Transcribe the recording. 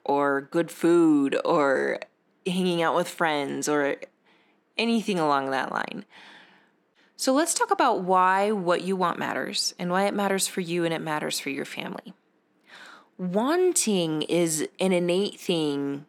or good food or hanging out with friends or anything along that line. So let's talk about why what you want matters and why it matters for you and it matters for your family. Wanting is an innate thing